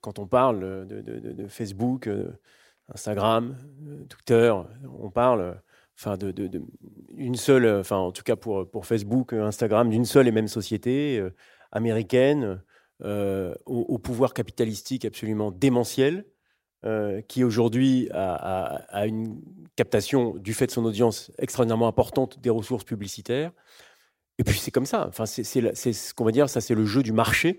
quand on parle de, de, de, de Facebook. De, Instagram, Twitter, on parle, enfin, d'une de, de, de seule, enfin, en tout cas pour, pour Facebook, Instagram, d'une seule et même société euh, américaine euh, au, au pouvoir capitalistique absolument démentiel, euh, qui aujourd'hui a, a, a une captation du fait de son audience extraordinairement importante des ressources publicitaires. Et puis c'est comme ça, enfin, c'est, c'est, la, c'est ce qu'on va dire, ça c'est le jeu du marché.